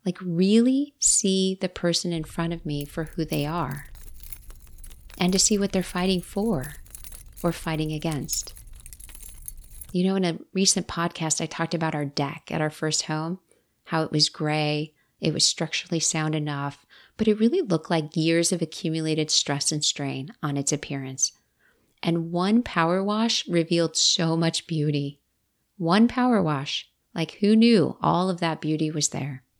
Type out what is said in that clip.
Like, really see the person in front of me for who they are, and to see what they're fighting for or fighting against you know in a recent podcast i talked about our deck at our first home how it was gray it was structurally sound enough but it really looked like years of accumulated stress and strain on its appearance and one power wash revealed so much beauty one power wash like who knew all of that beauty was there